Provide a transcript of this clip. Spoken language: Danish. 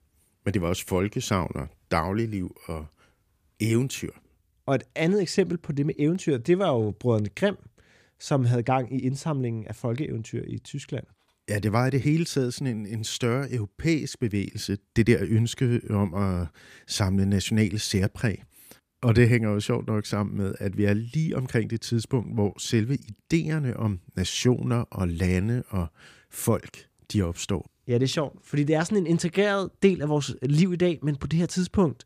Men det var også folkesavn og dagligliv og eventyr. Og et andet eksempel på det med eventyr, det var jo brødrene Krem, som havde gang i indsamlingen af folkeeventyr i Tyskland. Ja, det var i det hele taget sådan en, en større europæisk bevægelse, det der ønske om at samle nationale særpræg. Og det hænger jo sjovt nok sammen med, at vi er lige omkring det tidspunkt, hvor selve ideerne om nationer og lande og folk, de opstår. Ja, det er sjovt, fordi det er sådan en integreret del af vores liv i dag, men på det her tidspunkt,